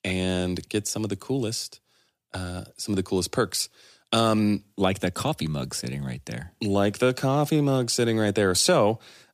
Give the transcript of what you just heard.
and get some of the coolest, uh, some of the coolest perks. Um, like the coffee mug sitting right there. Like the coffee mug sitting right there. So